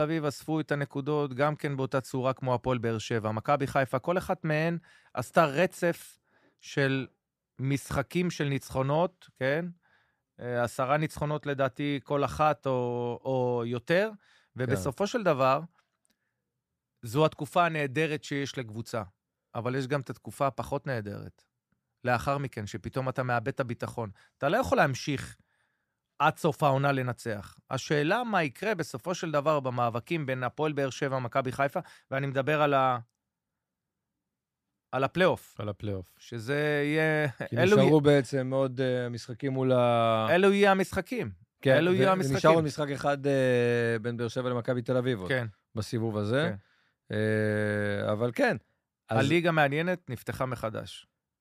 אביב אספו את הנקודות גם כן באותה צורה כמו הפועל באר שבע, מכבי חיפה, כל אחת מהן עשתה רצף של משחקים של ניצחונות, כן? עשרה ניצחונות לדעתי, כל אחת או, או יותר, ובסופו כן. של דבר, זו התקופה הנהדרת שיש לקבוצה. אבל יש גם את התקופה הפחות נהדרת לאחר מכן, שפתאום אתה מאבד את הביטחון. אתה לא יכול להמשיך עד סוף העונה לנצח. השאלה, מה יקרה בסופו של דבר במאבקים בין הפועל באר שבע, מכבי חיפה, ואני מדבר על הפלייאוף. על הפלייאוף. שזה יהיה... כי אלו נשארו היא... בעצם עוד משחקים מול ה... אלו יהיו המשחקים. כן, ו... ונשאר עוד משחק אחד בין באר שבע למכבי תל אביב. כן. עוד, בסיבוב הזה. כן. אה... אבל כן. הליגה מעניינת נפתחה מחדש.